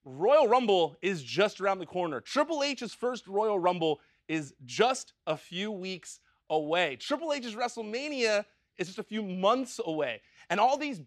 Royal Rumble is just around the corner. Triple H's first Royal Rumble is just a few weeks away. Triple H's WrestleMania is just a few months away. And all these